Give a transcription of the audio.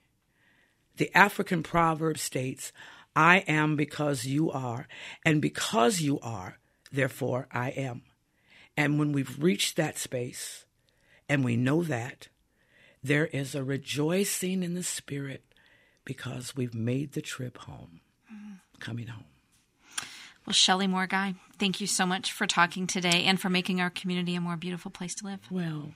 The African proverb states, I am because you are, and because you are, therefore I am. And when we've reached that space, and we know that, there is a rejoicing in the spirit because we've made the trip home, mm. coming home. Shelley Moore Guy, thank you so much for talking today and for making our community a more beautiful place to live. Well,